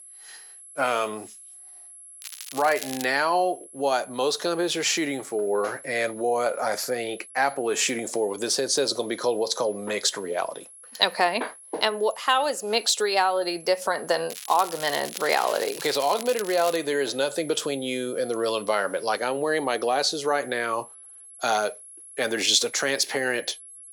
Um, right now, what most companies are shooting for, and what I think Apple is shooting for with this headset, is going to be called what's called mixed reality. Okay. And wh- how is mixed reality different than augmented reality? Okay, so augmented reality, there is nothing between you and the real environment. Like I'm wearing my glasses right now, uh, and there's just a transparent